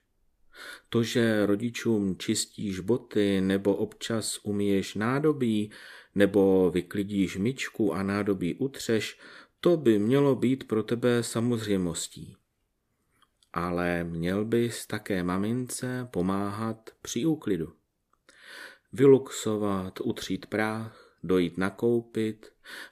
To, že rodičům čistíš boty nebo občas umíješ nádobí nebo vyklidíš myčku a nádobí utřeš, to by mělo být pro tebe samozřejmostí. Ale měl bys také mamince pomáhat při úklidu. Vyluxovat, utřít prách, dojít nakoupit